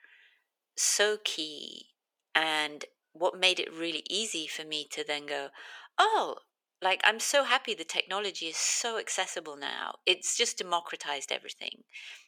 so key and what made it really easy for me to then go oh like i'm so happy the technology is so accessible now it's just democratized everything